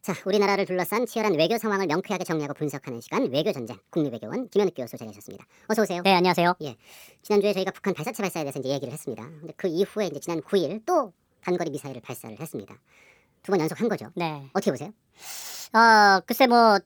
자, 우리나라를 둘러싼 치열한 외교 상황을 명쾌하게 정리하고 분석하는 시간, 외교 전쟁, 국립외교원 김현욱 교수 자리하셨습니다. 어서 오세요. 네, 안녕하세요. 예. 지난주에 저희가 북한 발사체 발사에 대해서 이제 얘기를 했습니다. 근데 그 이후에 이제 지난 9일 또 단거리 미사일을 발사를 했습니다. 두번 연속 한 거죠. 네. 어떻게 보세요? 어, 글쎄